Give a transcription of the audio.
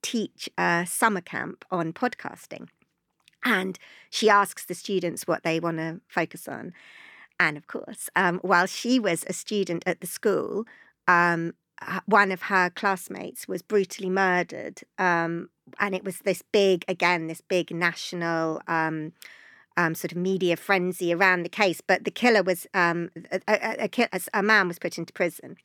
teach a uh, summer camp on podcasting, and she asks the students what they want to focus on. And of course, um, while she was a student at the school. Um, one of her classmates was brutally murdered, um, and it was this big again. This big national um, um, sort of media frenzy around the case, but the killer was um, a, a, a, a man was put into prison,